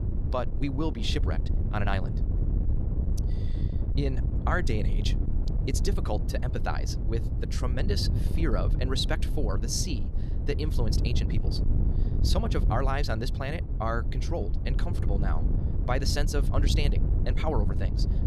but we will be shipwrecked on an island. In our day and age, it's difficult to empathize with the tremendous fear of and respect for the sea that influenced ancient peoples. So much of our lives on this planet are controlled and comfortable now by the sense of understanding and power over things.